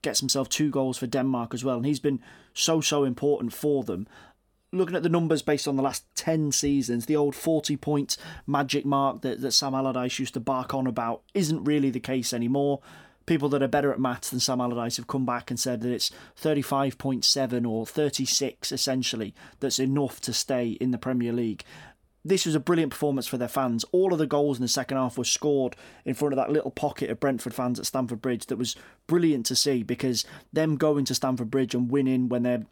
gets himself two goals for Denmark as well and he's been so so important for them. Looking at the numbers based on the last 10 seasons, the old 40 point magic mark that, that Sam Allardyce used to bark on about isn't really the case anymore. People that are better at maths than Sam Allardyce have come back and said that it's 35.7 or 36, essentially, that's enough to stay in the Premier League. This was a brilliant performance for their fans. All of the goals in the second half were scored in front of that little pocket of Brentford fans at Stamford Bridge. That was brilliant to see because them going to Stamford Bridge and winning when they're